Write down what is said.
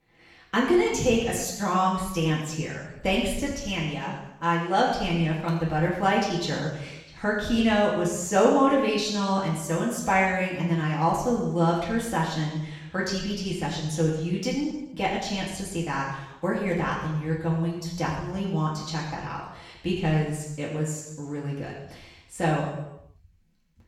I'm going to take a strong stance here. Thanks to Tanya. I loved Tanya from the Butterfly Teacher. Her keynote was so motivational and so inspiring and then I also loved her session, her TPT session. So if you didn't get a chance to see that or hear that, then you're going to definitely want to check that out because it was really good. So